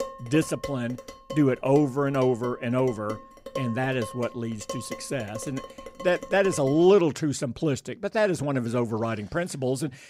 discipline, do it over and over and over, and that is what leads to success. And that, that is a little too simplistic, but that is one of his overriding principles. And,